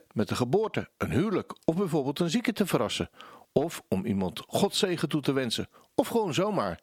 met een geboorte, een huwelijk of bijvoorbeeld een zieke te verrassen, of om iemand God toe te wensen, of gewoon zomaar